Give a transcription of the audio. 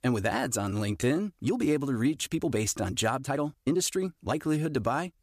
And with ads on LinkedIn, you'll be able to reach people based on job title, industry, likelihood to buy,